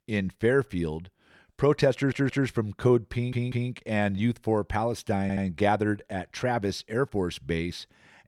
in Fairfield, protesters from Code Pink and Youth for Palestine gathered at Travis Air Force Base